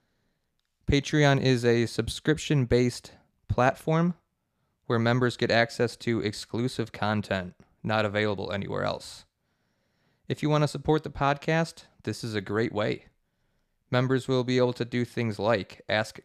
Patreon is a subscription-based platform where members get access to exclusive content not available anywhere else. If you want to support the podcast, this is a great way. Members will be able to do things like ask